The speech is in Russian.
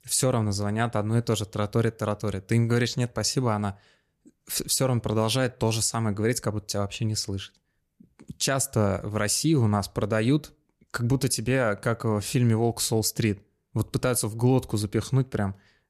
Все равно звонят одно и то же, тараторит, тараторит. Ты им говоришь, нет, спасибо, она все равно продолжает то же самое говорить, как будто тебя вообще не слышит. Часто в России у нас продают как будто тебе, как в фильме Волк Сол Стрит, вот пытаются в глотку запихнуть прям